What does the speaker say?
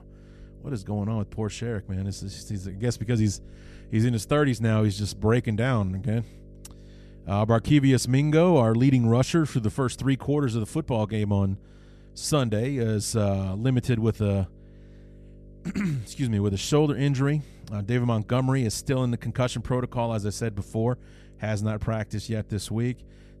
What is going on with poor Sherrick, man? It's, it's, it's, it's, I guess because he's, he's in his 30s now, he's just breaking down, okay? Uh, Barkevius mingo our leading rusher for the first three quarters of the football game on sunday is uh, limited with a excuse me with a shoulder injury uh, david montgomery is still in the concussion protocol as i said before has not practiced yet this week